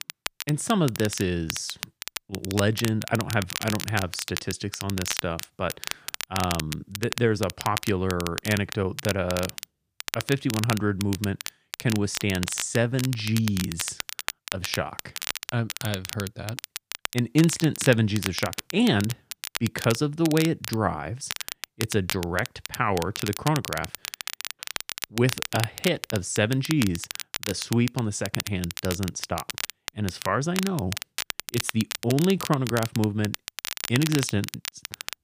and some of this is legend. I don't have I don't have statistics on this stuff, but um th- there's a popular anecdote that a a 5100 movement can withstand 7g's of shock. I I've heard that. An In instant 7g's of shock and because of the way it drives it's a direct power to the chronograph with a hit of seven gs the sweep on the second hand doesn't stop and as far as i know it's the only chronograph movement in existence